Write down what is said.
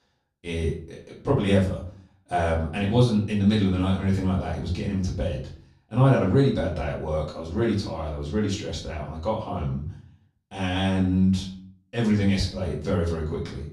it, probably ever. Um, and it wasn't in the middle of the night or anything like that, it was getting him to bed and i would had a really bad day at work i was really tired i was really stressed out and i got home and everything escalated very very quickly